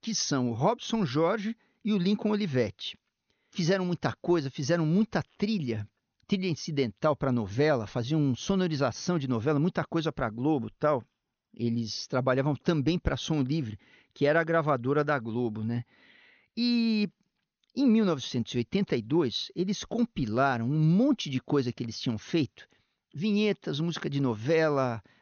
que são o Robson Jorge e o Lincoln Olivetti. Fizeram muita coisa, fizeram muita trilha, trilha incidental para novela, faziam sonorização de novela, muita coisa para Globo e tal. Eles trabalhavam também para Som Livre, que era a gravadora da Globo, né? E em 1982, eles compilaram um monte de coisa que eles tinham feito. Vinhetas, música de novela,